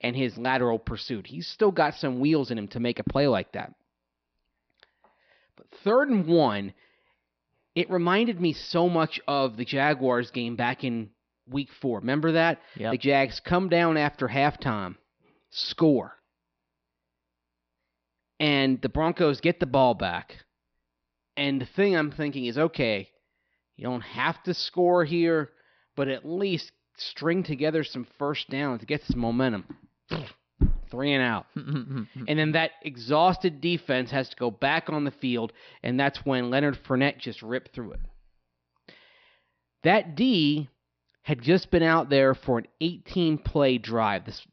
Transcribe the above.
and his lateral pursuit. He's still got some wheels in him to make a play like that. But third and one. It reminded me so much of the Jaguars game back in week four. Remember that? Yep. The Jags come down after halftime, score. And the Broncos get the ball back. And the thing I'm thinking is, okay, you don't have to score here, but at least string together some first downs, to get some momentum. Three and out, and then that exhausted defense has to go back on the field, and that's when Leonard Fournette just ripped through it. That D had just been out there for an 18 play drive,